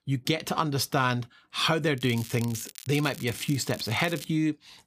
you get to understand how they're doing things. They might be a few steps ahead of you.